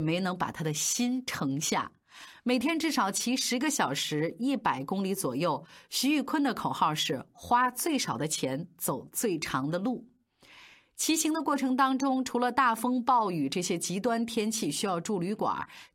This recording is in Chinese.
没能把他的心盛下。每天至少骑十个小时，一百公里左右。”徐玉坤的口号是：“花最少的钱，走最长的路。”骑行的过程当中，除了大风暴雨这些极端天气需要住旅馆